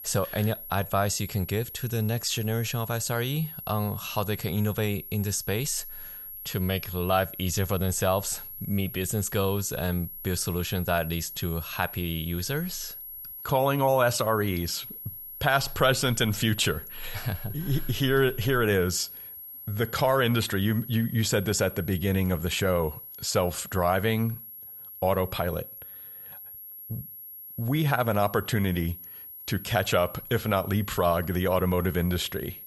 So any advice you can give to the next generation of SRE on how they can innovate in this space? To make life easier for themselves, meet business goals and build solutions that leads to happy users. Calling all SREs, past, present, and future. here, here it is. The car industry, you, you, you said this at the beginning of the show, self driving, autopilot. We have an opportunity to catch up, if not leapfrog, the automotive industry,